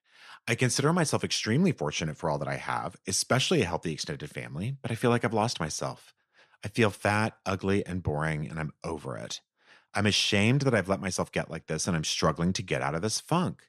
I consider myself extremely fortunate for all that I have, especially a healthy, extended family, but I feel like I've lost myself. I feel fat, ugly, and boring, and I'm over it. I'm ashamed that I've let myself get like this, and I'm struggling to get out of this funk.